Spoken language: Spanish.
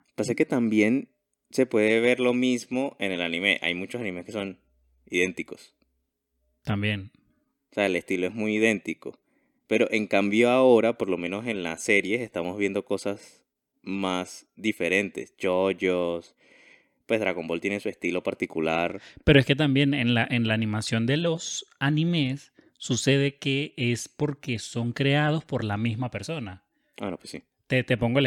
parece que también se puede ver lo mismo en el anime. Hay muchos animes que son idénticos. También. O sea, el estilo es muy idéntico. Pero en cambio ahora, por lo menos en las series, estamos viendo cosas más diferentes. Jojo, pues Dragon Ball tiene su estilo particular. Pero es que también en la, en la animación de los animes sucede que es porque son creados por la misma persona. Bueno, ah, pues sí. Te, te pongo